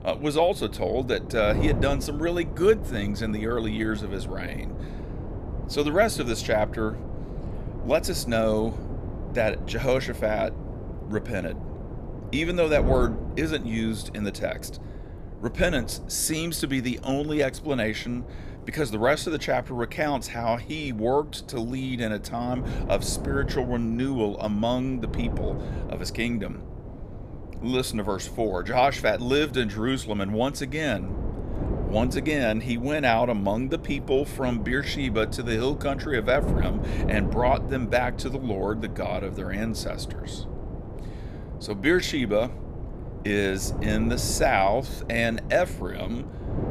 uh, was also told, that uh, he had done some really good things in the early years of his reign. So the rest of this chapter lets us know that Jehoshaphat repented, even though that word isn't used in the text. Repentance seems to be the only explanation because the rest of the chapter recounts how he worked to lead in a time of spiritual renewal among the people of his kingdom. Listen to verse 4 Jehoshaphat lived in Jerusalem, and once again, once again, he went out among the people from Beersheba to the hill country of Ephraim and brought them back to the Lord, the God of their ancestors. So Beersheba is in the south and Ephraim